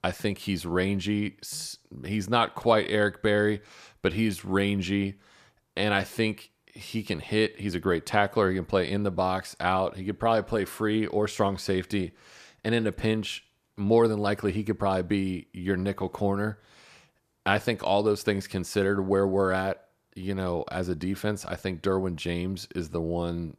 i think he's rangy. he's not quite eric berry, but he's rangy. and i think he can hit. he's a great tackler. he can play in the box out. he could probably play free or strong safety. and in a pinch, more than likely, he could probably be your nickel corner. i think all those things considered, where we're at, you know, as a defense, i think derwin james is the one